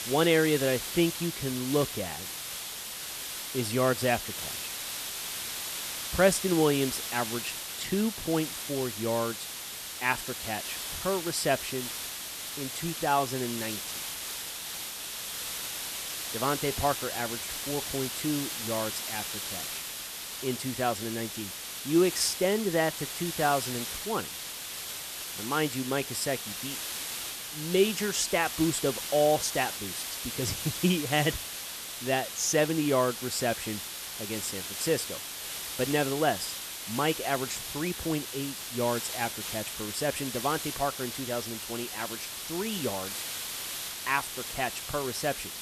one area that I think you can look at is yards after catch. Preston Williams averaged 2.4 yards after catch per reception in 2019, Devontae Parker averaged 4.2 yards after catch. In 2019, you extend that to 2020, and mind you, Mike Kasecki, the major stat boost of all stat boosts because he had that 70 yard reception against San Francisco. But nevertheless, Mike averaged 3.8 yards after catch per reception. Devontae Parker in 2020 averaged three yards after catch per reception.